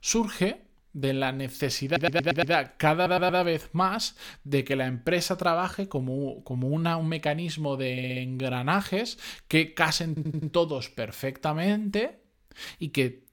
surge de la necesidad cada vez más de que la empresa trabaje como, como una, un mecanismo de engranajes que casen todos perfectamente y que